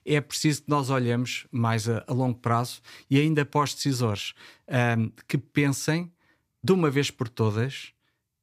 é preciso que nós olhemos mais a, a longo prazo e ainda pós-decisores um, que pensem de uma vez por todas,